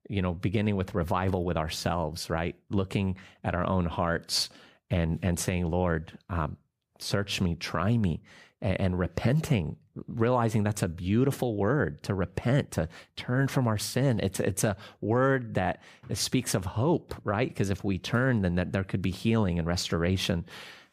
You know, beginning with revival with ourselves, right, looking at our own hearts and and saying, "Lord, um, search me, try me," and, and repenting, realizing that's a beautiful word to repent, to turn from our sin it's It's a word that speaks of hope, right, because if we turn, then that there could be healing and restoration,